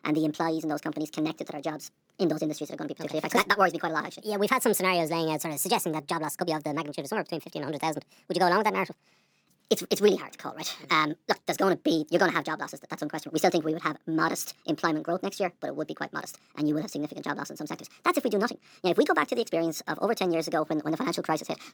and the employees in those companies connected to their jobs in those industries that are going to be particularly affected. Okay. That, that worries me quite a lot actually. yeah, we've had some scenarios laying out sort of suggesting that job loss could be of the magnitude of somewhere between 50 and 100,000. would you go along with that narrative? It's, it's really hard to call right um, look there's going to be you're going to have job losses that's unquestionable we still think we would have modest employment growth next year but it would be quite modest and you will have significant job loss in some sectors that's if we do nothing you know, if we go back to the experience of over 10 years ago when, when the financial crisis hit